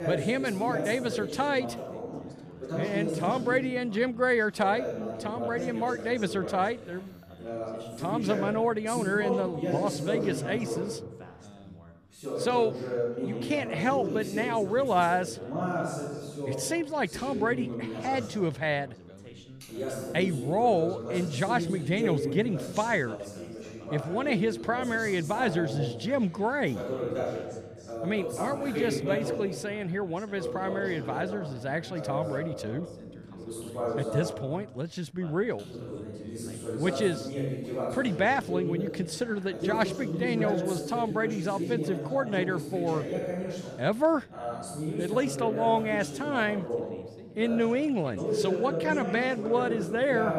But him and Mark Davis are tight. And Tom Brady and Jim Gray are tight. And Tom Brady and Mark Davis are tight. They're, Tom's a minority owner in the Las Vegas Aces. So you can't help but now realize it seems like Tom Brady had to have had a role in Josh McDaniels getting fired if one of his primary advisors is Jim Gray. I mean, aren't we just basically saying here one of his primary advisors is actually Tom Brady too? At this point, let's just be real. Which is pretty baffling when you consider that Josh McDaniels was Tom Brady's offensive coordinator for ever, at least a long-ass time. In New England. So, what kind of bad blood is there